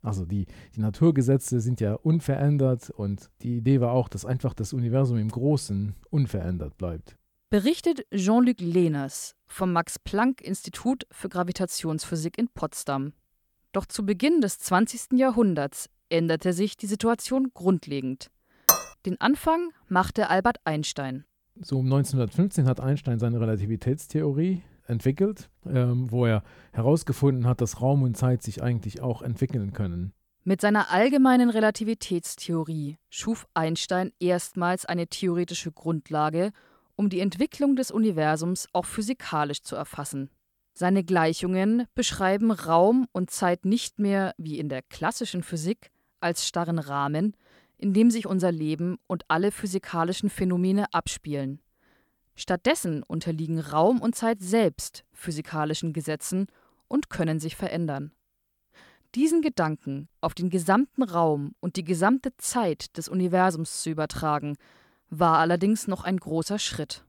Also die, die Naturgesetze sind ja unverändert und die Idee war auch, dass einfach das Universum im Großen unverändert bleibt. Berichtet Jean-Luc Lehners vom Max Planck Institut für Gravitationsphysik in Potsdam. Doch zu Beginn des 20. Jahrhunderts änderte sich die Situation grundlegend. Den Anfang machte Albert Einstein. So um 1915 hat Einstein seine Relativitätstheorie entwickelt, ähm, wo er herausgefunden hat, dass Raum und Zeit sich eigentlich auch entwickeln können. Mit seiner allgemeinen Relativitätstheorie schuf Einstein erstmals eine theoretische Grundlage, um die Entwicklung des Universums auch physikalisch zu erfassen. Seine Gleichungen beschreiben Raum und Zeit nicht mehr wie in der klassischen Physik als starren Rahmen, in dem sich unser Leben und alle physikalischen Phänomene abspielen. Stattdessen unterliegen Raum und Zeit selbst physikalischen Gesetzen und können sich verändern. Diesen Gedanken, auf den gesamten Raum und die gesamte Zeit des Universums zu übertragen, war allerdings noch ein großer Schritt.